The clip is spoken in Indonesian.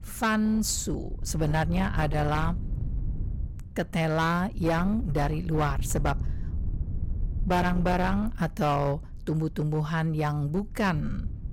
fansu sebenarnya adalah ketela yang dari luar sebab Barang-barang atau tumbuh-tumbuhan yang bukan